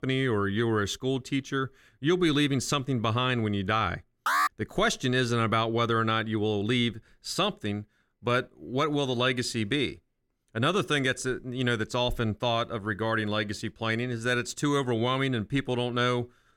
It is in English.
or you were a school teacher, you'll be leaving something behind when you die. The question isn't about whether or not you will leave something, but what will the legacy be? Another thing that's you know that's often thought of regarding legacy planning is that it's too overwhelming and people don't know